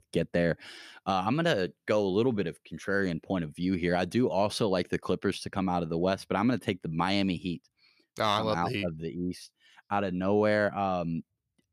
get there. Uh I'm gonna go a little bit of contrarian point of view here. I do also like the Clippers to come out of the West, but I'm gonna take the Miami Heat oh, out the heat. of the East out of nowhere. Um